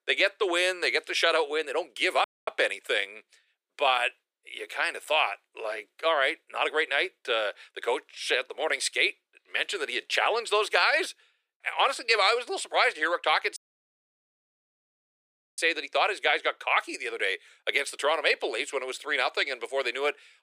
they get the win they get the shutout win they don't give up anything but you kind of thought like all right not a great night uh, the coach at the morning skate mentioned that he had challenged those guys honestly i was a little surprised to hear rick tockett say that he thought his guys got cocky the other day against the toronto maple leafs when it was 3-0 and before they knew it